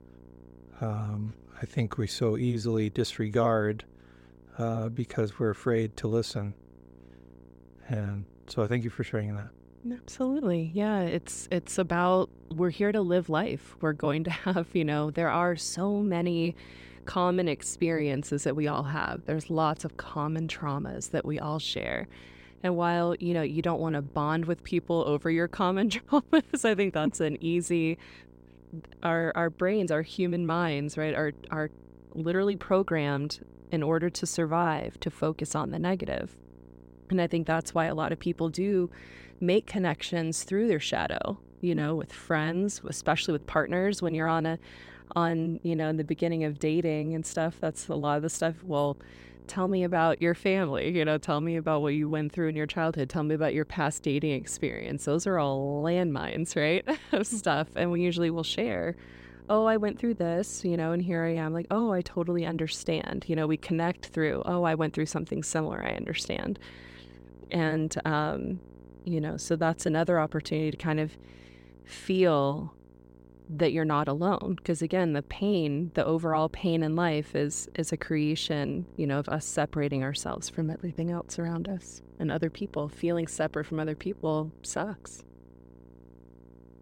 um, I think we so easily disregard. Uh, because we're afraid to listen. And so I thank you for sharing that absolutely. yeah, it's it's about we're here to live life. We're going to have, you know, there are so many common experiences that we all have. There's lots of common traumas that we all share. And while you know you don't want to bond with people over your common traumas, I think that's an easy our our brains, our human minds, right are are literally programmed in order to survive to focus on the negative. And I think that's why a lot of people do make connections through their shadow, you know, with friends, especially with partners, when you're on a on, you know, in the beginning of dating and stuff, that's a lot of the stuff, well, tell me about your family, you know, tell me about what you went through in your childhood. Tell me about your past dating experience. Those are all landmines, right? of stuff. And we usually will share oh i went through this you know and here i am like oh i totally understand you know we connect through oh i went through something similar i understand and um you know so that's another opportunity to kind of feel that you're not alone because again the pain the overall pain in life is is a creation you know of us separating ourselves from everything else around us and other people feeling separate from other people sucks